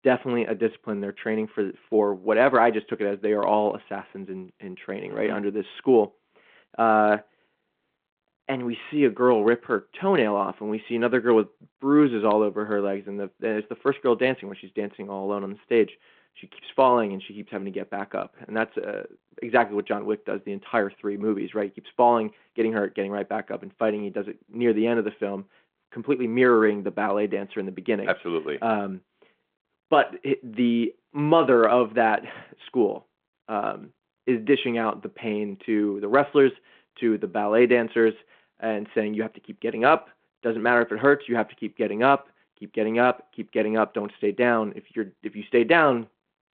Definitely a discipline they're training for for whatever. I just took it as they are all assassins in in training, mm-hmm. right under this school. Uh, and we see a girl rip her toenail off, and we see another girl with bruises all over her legs. And, the, and it's the first girl dancing when she's dancing all alone on the stage. She keeps falling and she keeps having to get back up. And that's uh, exactly what John Wick does the entire three movies. Right, He keeps falling, getting hurt, getting right back up, and fighting. He does it near the end of the film, completely mirroring the ballet dancer in the beginning. Absolutely. Um, but the mother of that school um, is dishing out the pain to the wrestlers, to the ballet dancers, and saying, "You have to keep getting up. Doesn't matter if it hurts. You have to keep getting up, keep getting up, keep getting up. Keep getting up. Don't stay down. If you're, if you stay down,